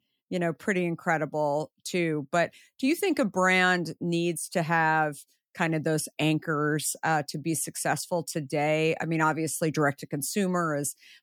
um, you know pretty incredible too. But do you think a brand needs to have kind of those anchors uh, to be successful today? I mean, obviously, direct to consumer is